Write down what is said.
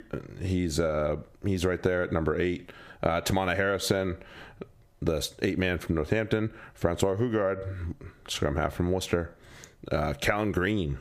he's uh he's right there at number 8 uh, Tamana Harrison the 8 man from Northampton, Francois Hugard scrum half from Worcester, uh Callen Green,